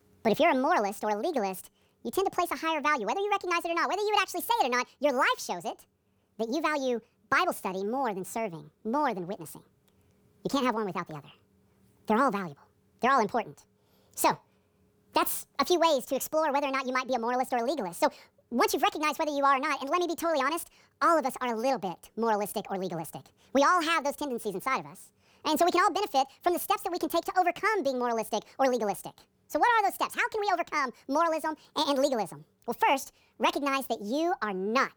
But if you're a moralist or a legalist, you tend to place a higher value, whether you recognize it or not, whether you would actually say it or not, your life shows it, that you value Bible study more than serving, more than witnessing. You can't have one without the other, they're all valuable. They're all important. So, that's a few ways to explore whether or not you might be a moralist or a legalist. So, once you've recognized whether you are or not, and let me be totally honest, all of us are a little bit moralistic or legalistic. We all have those tendencies inside of us. And so, we can all benefit from the steps that we can take to overcome being moralistic or legalistic. So what are those steps? How can we overcome moralism and legalism? Well first, recognize that you are